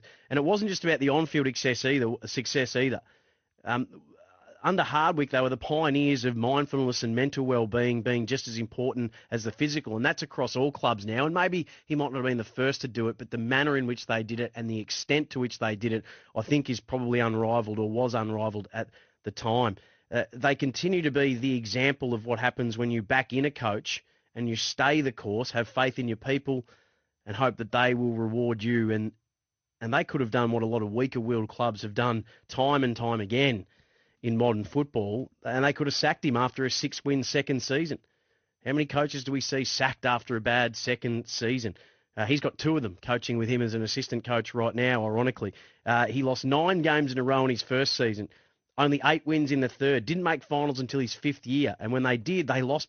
And it wasn't just about the on field success either. Success either. Um, under Hardwick, they were the pioneers of mindfulness and mental well being being just as important as the physical, and that's across all clubs now, and maybe he might not have been the first to do it, but the manner in which they did it and the extent to which they did it, I think, is probably unrivaled or was unrivaled at the time. Uh, they continue to be the example of what happens when you back in a coach and you stay the course, have faith in your people, and hope that they will reward you and and they could have done what a lot of weaker wheeled clubs have done time and time again in modern football, and they could have sacked him after a six-win second season. how many coaches do we see sacked after a bad second season? Uh, he's got two of them coaching with him as an assistant coach right now, ironically. Uh, he lost nine games in a row in his first season. only eight wins in the third didn't make finals until his fifth year, and when they did, they